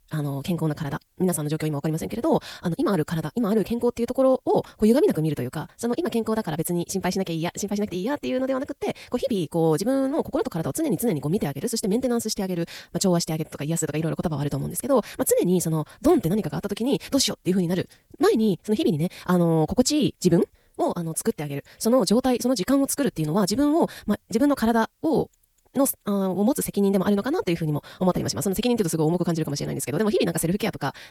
あの健康な体。皆さんの状況今わかりませんけれどあ,の今ある体今ある健康っていうところをこう歪みなく見るというかその今健康だから別に心配しなきゃいいや心配しなくていいやっていうのではなくてこう日々こう自分の心と体を常に常にこう見てあげるそしてメンテナンスしてあげる、まあ、調和してあげるとか癒やすとかいろいろ言葉はあると思うんですけど、まあ、常にそのドンって何かがあった時にどうしようっていうふうになる。前に、その日々にね、あの、心地いい自分を、あの、作ってあげる。その状態、その時間を作るっていうのは、自分を、ま、自分の体を、のあを持な責任っていうとすごい重く感じるかもしれないんですけどでも日々何かセルフケアとか